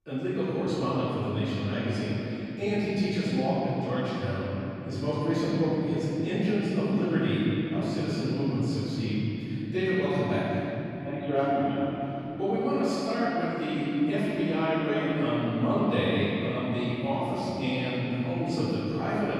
and Legal Correspondent for The Nation magazine, and he teaches law at Georgetown. His most recent book is Engines of Liberty How Citizen Movements Succeed. David, welcome back. Thanks for having me, John. Well, we want to start with the FBI raid on Monday on the office and homes of the private